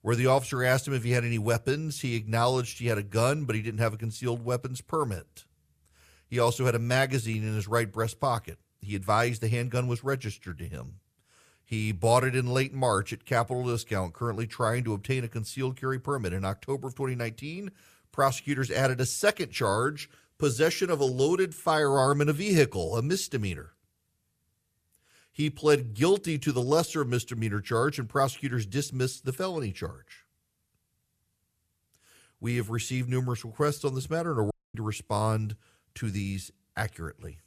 where the officer asked him if he had any weapons. He acknowledged he had a gun, but he didn't have a concealed weapons permit. He also had a magazine in his right breast pocket. He advised the handgun was registered to him. He bought it in late March at capital discount, currently trying to obtain a concealed carry permit. In October of 2019, prosecutors added a second charge possession of a loaded firearm in a vehicle, a misdemeanor. He pled guilty to the lesser misdemeanor charge, and prosecutors dismissed the felony charge. We have received numerous requests on this matter and are working to respond to these accurately